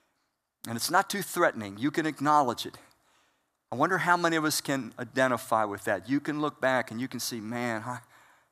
and it's not too threatening. You can acknowledge it. I wonder how many of us can identify with that. You can look back and you can see, man. I,